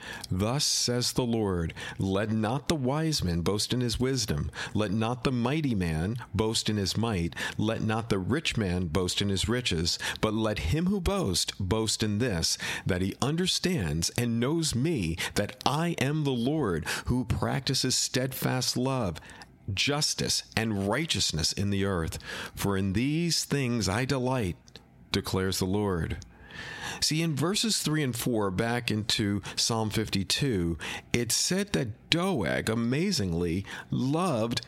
Thus says the Lord, Let not the wise man boast in his wisdom, let not the mighty man boast in his might, let not the rich man boast in his riches, but let him who boasts boast in this, that he understands and knows me, that I am the Lord, who practices steadfast love, justice, and righteousness in the earth. For in these things I delight, declares the Lord see in verses 3 and 4 back into psalm 52 it said that doeg amazingly loved